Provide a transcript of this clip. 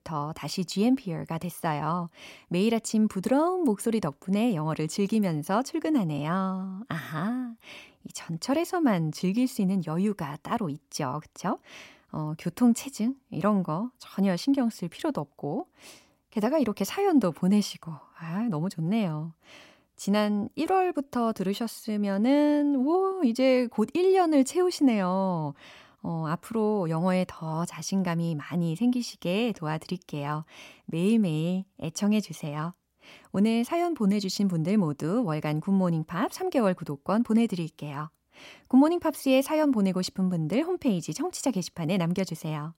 다시 GMPR가 됐어요. 매일 아침 부드러운 목소리 덕분에 영어를 즐기면서 출근하네요. 아하. 이 전철에서만 즐길 수 있는 여유가 따로 있죠. 그쵸? 어, 교통체증? 이런 거 전혀 신경 쓸 필요도 없고. 게다가 이렇게 사연도 보내시고. 아, 너무 좋네요. 지난 (1월부터) 들으셨으면은 우 이제 곧 (1년을) 채우시네요 어~ 앞으로 영어에 더 자신감이 많이 생기시게 도와드릴게요 매일매일 애청해주세요 오늘 사연 보내주신 분들 모두 월간 굿모닝 팝 (3개월) 구독권 보내드릴게요 굿모닝 팝스에 사연 보내고 싶은 분들 홈페이지 청취자 게시판에 남겨주세요